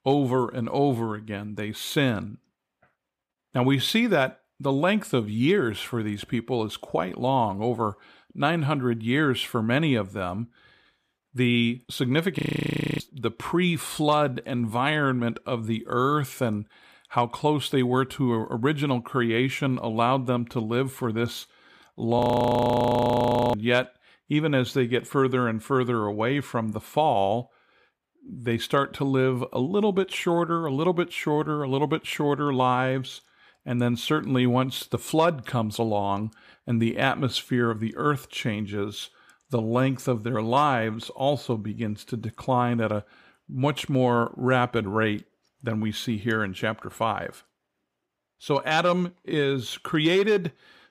Over and over again, they sin. Now, we see that the length of years for these people is quite long over 900 years for many of them. The significance the pre flood environment of the earth and how close they were to original creation allowed them to live for this long And yet, even as they get further and further away from the fall, they start to live a little bit shorter, a little bit shorter, a little bit shorter lives. And then certainly once the flood comes along and the atmosphere of the earth changes, the length of their lives also begins to decline at a much more rapid rate than we see here in chapter five so adam is created